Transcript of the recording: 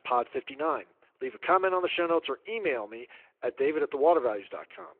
pod fifty-nine. Leave a comment on the show notes or email me at david at